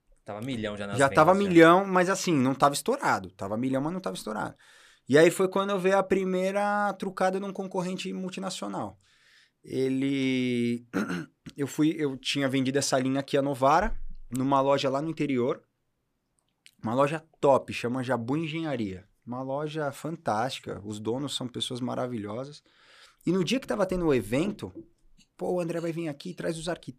Tava milhão, já nas Já vendas, tava já. milhão, mas assim, não tava estourado. Tava milhão, mas não tava estourado. E aí foi quando eu vi a primeira trucada num concorrente multinacional. Ele. Eu fui, eu tinha vendido essa linha aqui a Novara numa loja lá no interior. Uma loja top, chama Jabu Engenharia. Uma loja fantástica. Os donos são pessoas maravilhosas. E no dia que tava tendo o evento, pô, o André vai vir aqui, traz os